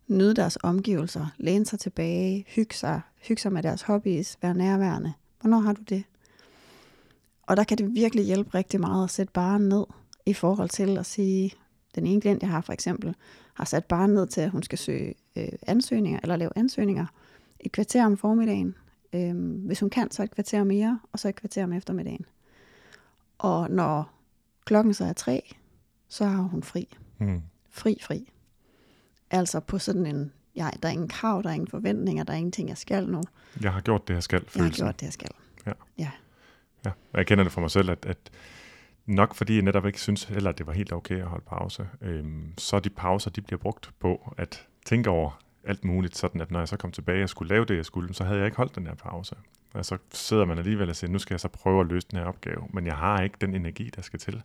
nyde deres omgivelser, læne sig tilbage, hygge sig, hygge sig, med deres hobbies, være nærværende. Hvornår har du det? Og der kan det virkelig hjælpe rigtig meget at sætte bare ned i forhold til at sige, den ene klient, jeg har for eksempel, har sat barnet ned til, at hun skal søge ansøgninger, eller lave ansøgninger i kvarter om formiddagen, Øhm, hvis hun kan, så er et kvarter mere, og så er et kvarter om eftermiddagen. Og når klokken så er tre, så har hun fri. Mm. Fri, fri. Altså på sådan en, ja, der er ingen krav, der er ingen forventninger, der er ingenting, jeg skal nu. Jeg har gjort det, jeg skal, føles Jeg har gjort det, jeg skal. Ja. Ja. Og ja. jeg kender det for mig selv, at, at nok fordi jeg netop ikke synes eller at det var helt okay at holde pause, øhm, så de pauser, de bliver brugt på at tænke over, alt muligt, sådan at når jeg så kom tilbage og skulle lave det, jeg skulle, så havde jeg ikke holdt den her pause. Og så sidder man alligevel og siger, nu skal jeg så prøve at løse den her opgave, men jeg har ikke den energi, der skal til.